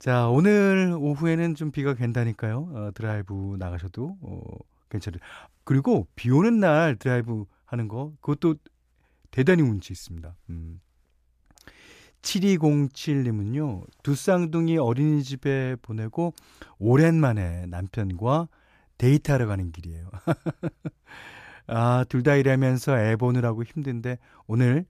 자, 오늘 오후에는 좀 비가 괜다니까요 어, 드라이브 나가셔도 어, 괜찮을. 그리고 비오는 날 드라이브 하는 거 그것도 대단히 운치 있습니다. 음. 7207님은요, 두 쌍둥이 어린이집에 보내고, 오랜만에 남편과 데이트하러 가는 길이에요. 아, 둘다 일하면서 애 보느라고 힘든데, 오늘